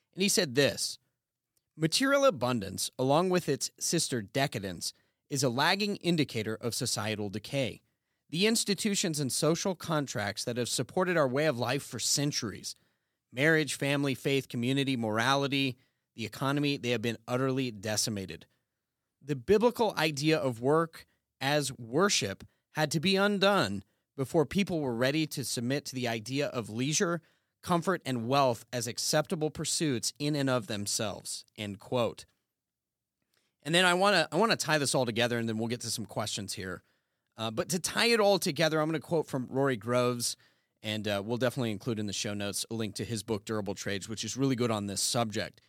And he said this material abundance, along with its sister decadence, is a lagging indicator of societal decay the institutions and social contracts that have supported our way of life for centuries marriage family faith community morality the economy they have been utterly decimated the biblical idea of work as worship had to be undone before people were ready to submit to the idea of leisure comfort and wealth as acceptable pursuits in and of themselves end quote and then i want to I tie this all together and then we'll get to some questions here uh, but to tie it all together, I'm going to quote from Rory Groves, and uh, we'll definitely include in the show notes a link to his book, Durable Trades, which is really good on this subject.